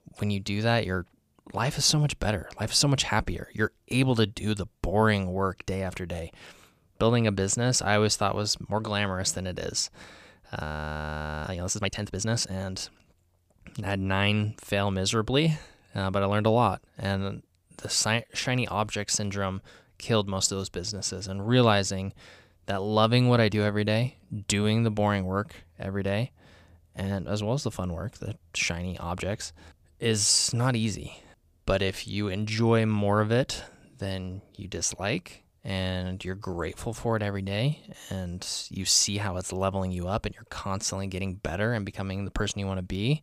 when you do that, you're life is so much better. life is so much happier. you're able to do the boring work day after day. building a business, i always thought was more glamorous than it is. Uh, you know, this is my 10th business and i had nine fail miserably, uh, but i learned a lot. and the shiny object syndrome killed most of those businesses. and realizing that loving what i do every day, doing the boring work every day, and as well as the fun work, the shiny objects, is not easy. But if you enjoy more of it than you dislike, and you're grateful for it every day, and you see how it's leveling you up, and you're constantly getting better and becoming the person you want to be,